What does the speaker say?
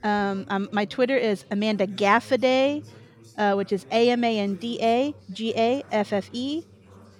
um. I'm, my Twitter is Amanda Gaffaday, uh, which is A M A N D A G A F F E